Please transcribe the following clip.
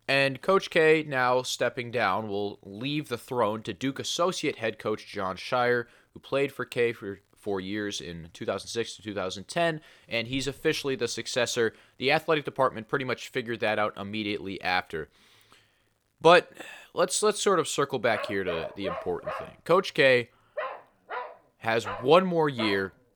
And Coach K, now stepping down, will leave the throne to Duke Associate Head Coach John Shire, who played for K for four years in 2006 to 2010. And he's officially the successor. The athletic department pretty much figured that out immediately after. But let's let's sort of circle back here to the important thing Coach K has one more year